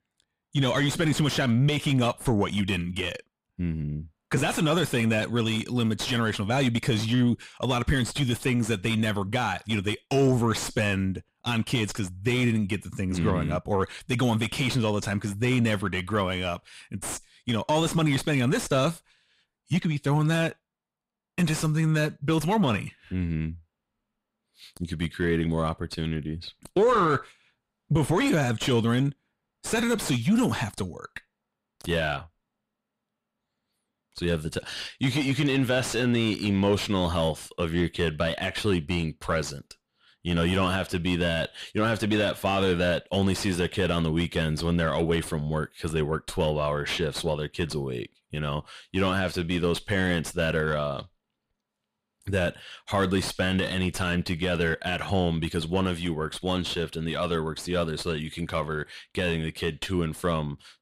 you know, are you spending too much time making up for what you didn't get? Mm-hmm. Cause that's another thing that really limits generational value because you, a lot of parents do the things that they never got. You know, they overspend on kids because they didn't get the things mm-hmm. growing up, or they go on vacations all the time because they never did growing up. It's, you know, all this money you're spending on this stuff. You could be throwing that into something that builds more money. Mm-hmm. You could be creating more opportunities. Or before you have children, set it up so you don't have to work. Yeah. So you have the time, you can, you can invest in the emotional health of your kid by actually being present you know you don't have to be that you don't have to be that father that only sees their kid on the weekends when they're away from work because they work 12 hour shifts while their kids awake you know you don't have to be those parents that are uh that hardly spend any time together at home because one of you works one shift and the other works the other so that you can cover getting the kid to and from